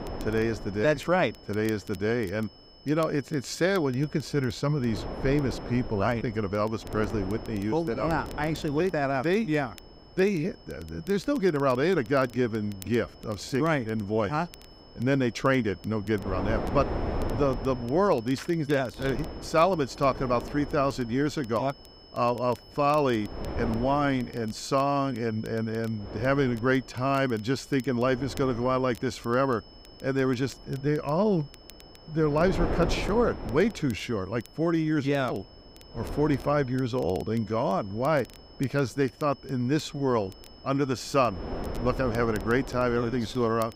Today is the day. That's right. Today is the day. And you know, it's it's sad when you consider some of these famous people. I right. am thinking of Elvis Presley, Whitney, you Oh, yeah. I actually laid that up. They, yeah. They, are still getting around. They had a God-given gift of singing right. and voice, uh-huh. and then they trained it. No getting around that. But the the world, these things. That, yes. Uh, Solomon's talking about three thousand years ago yeah. uh, of folly and wine and song and and and having a great time and just thinking life is going to go on like this forever. And they were just they all, their lives were cut short, way too short, like forty years yeah. old or forty-five years old. And God, why? Because they thought in this world under the sun, look, I'm having a great time. Everything's yes. going